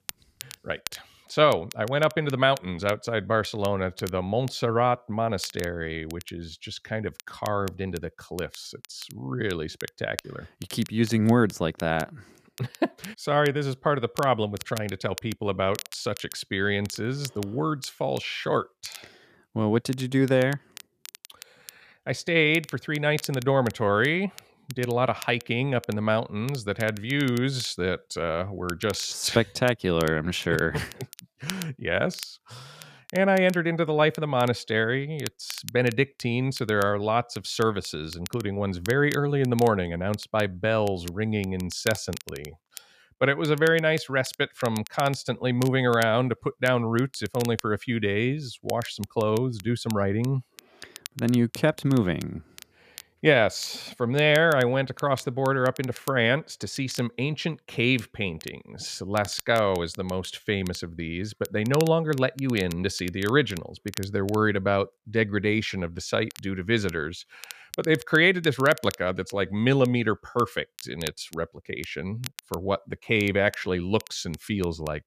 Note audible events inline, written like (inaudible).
Right. So, I went up into the mountains outside Barcelona to the Montserrat Monastery, which is just kind of carved into the cliffs. It's really spectacular. You keep using words like that. (laughs) Sorry, this is part of the problem with trying to tell people about such experiences. The words fall short. Well, what did you do there? I stayed for three nights in the dormitory. Did a lot of hiking up in the mountains that had views that uh, were just spectacular, I'm sure. (laughs) yes. And I entered into the life of the monastery. It's Benedictine, so there are lots of services, including ones very early in the morning announced by bells ringing incessantly. But it was a very nice respite from constantly moving around to put down roots, if only for a few days, wash some clothes, do some writing. Then you kept moving. Yes, from there, I went across the border up into France to see some ancient cave paintings. Lascaux is the most famous of these, but they no longer let you in to see the originals because they're worried about degradation of the site due to visitors. But they've created this replica that's like millimeter perfect in its replication for what the cave actually looks and feels